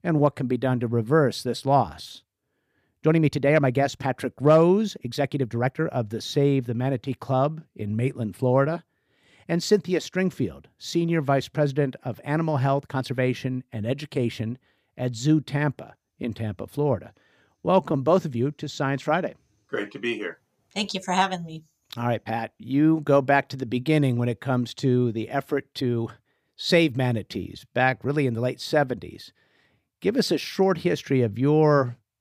and what can be done to reverse this loss. Joining me today are my guests, Patrick Rose, Executive Director of the Save the Manatee Club in Maitland, Florida, and Cynthia Stringfield, Senior Vice President of Animal Health, Conservation, and Education at Zoo Tampa in tampa florida welcome both of you to science friday great to be here thank you for having me all right pat you go back to the beginning when it comes to the effort to save manatees back really in the late 70s give us a short history of your